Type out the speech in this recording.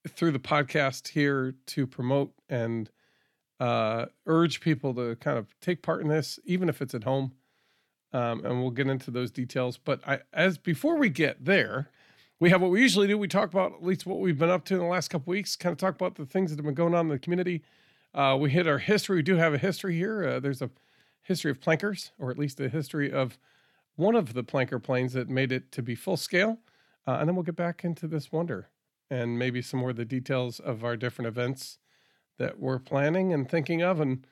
through the podcast here to promote and uh, urge people to kind of take part in this even if it's at home um, and we'll get into those details but I, as before we get there, we have what we usually do we talk about at least what we've been up to in the last couple of weeks kind of talk about the things that have been going on in the community. Uh, we hit our history we do have a history here. Uh, there's a history of plankers or at least a history of one of the planker planes that made it to be full scale uh, and then we'll get back into this wonder and maybe some more of the details of our different events that we're planning and thinking of and